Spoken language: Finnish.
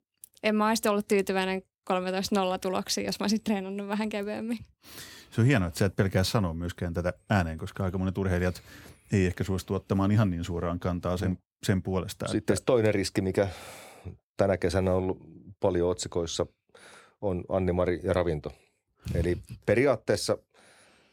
mä olisi ollut tyytyväinen 13.0 tuloksi, jos mä olisin treenannut vähän kevyemmin. Se on hienoa, että sä et pelkää sanoa myöskään tätä ääneen, koska aika monet urheilijat ei ehkä suostu ottamaan ihan niin suoraan kantaa sen, sen puolesta. Sitten se että... toinen riski, mikä tänä kesänä ollut paljon otsikoissa, on annimari ja ravinto. Eli periaatteessa